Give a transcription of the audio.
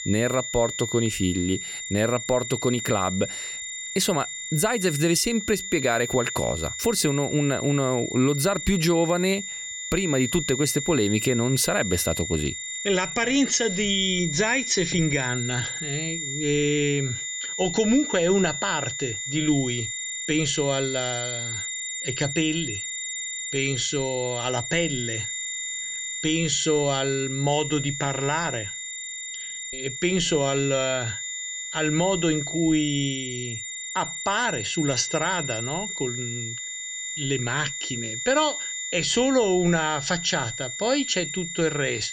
nel rapporto con i figli, nel rapporto con i club. Insomma, Zaïsev deve sempre spiegare qualcosa. Forse uno, uno, uno, lo zar più giovane, prima di tutte queste polemiche, non sarebbe stato così. L'apparenza di Zeitz eh, e Finganna, o comunque è una parte di lui. Penso al, ai capelli, penso alla pelle, penso al modo di parlare, e penso al, al modo in cui appare sulla strada, no? Con le macchine, però. È solo una facciata, poi c'è tutto il